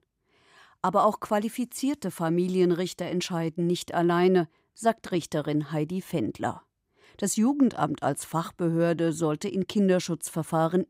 Aber auch qualifizierte Familienrichter entscheiden nicht alleine, sagt Richterin Heidi Fendler. Das Jugendamt als Fachbehörde sollte in Kinderschutzverfahren